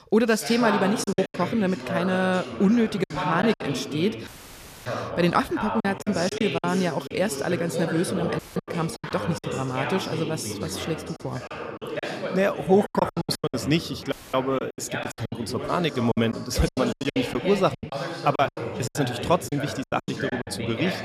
oder das Thema lieber nicht so hoch kochen, damit keine unnötige Panik entsteht. Bei den Offenpocken da zum Beispiel waren ja auch erst alle ganz nervös und am Ende kam es dann doch nicht so dramatisch. Also, was, was schlägst du vor? Naja, hochkochen muss man es nicht. Ich glaube, es gibt jetzt keinen Grund zur Panik im Moment und das sollte man natürlich auch nicht verursachen. Aber es ist natürlich trotzdem wichtig, sachlich darüber zu